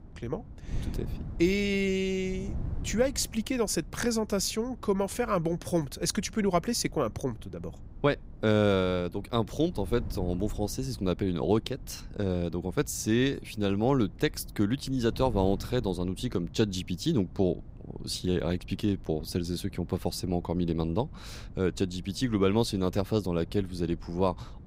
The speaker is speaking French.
Clément. Tout à fait. Et tu as expliqué dans cette présentation comment faire un bon prompt. Est-ce que tu peux nous rappeler c'est quoi un prompt d'abord? Ouais. Euh, donc un prompt en fait en bon français c'est ce qu'on appelle une requête. Euh, donc en fait c'est finalement le texte que l'utilisateur va entrer dans un outil comme ChatGPT. Donc pour aussi à expliquer pour celles et ceux qui n'ont pas forcément encore mis les mains dedans, euh, ChatGPT globalement c'est une interface dans laquelle vous allez pouvoir